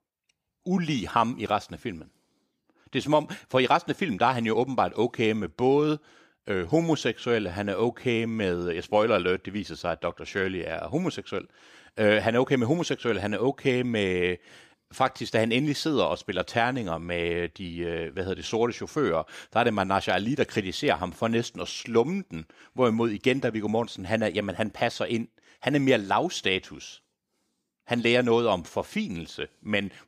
ulig ham i resten af filmen. Det er som om, for i resten af filmen, der er han jo åbenbart okay med både øh, homoseksuelle, han er okay med. Jeg spoiler alert, det viser sig, at Dr. Shirley er homoseksuel. Øh, han er okay med homoseksuelle, han er okay med. Faktisk, da han endelig sidder og spiller terninger med de øh, hvad hedder det, sorte chauffører, der er det Manasha Ali, der kritiserer ham for næsten at slumme den. Hvorimod igen, da Viggo Mortensen, han er, jamen han passer ind. Han er mere lav status. Han lærer noget om forfinelse, men